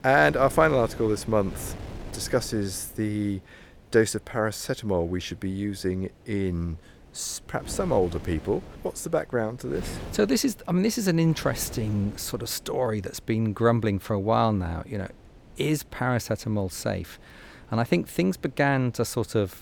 And our final article this month discusses the dose of paracetamol we should be using in... Perhaps some older people. What's the background to this? So this is—I mean, this is an interesting sort of story that's been grumbling for a while now. You know, is paracetamol safe? And I think things began to sort of